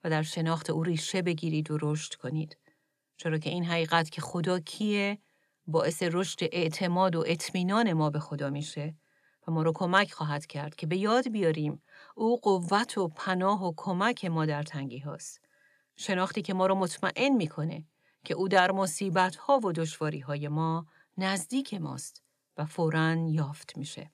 و در شناخت او ریشه بگیرید و رشد کنید. چرا که این حقیقت که خدا کیه باعث رشد اعتماد و اطمینان ما به خدا میشه. و ما رو کمک خواهد کرد که به یاد بیاریم او قوت و پناه و کمک ما در تنگی هاست. شناختی که ما رو مطمئن می کنه که او در مصیبت ها و دشواری های ما نزدیک ماست و فورا یافت میشه.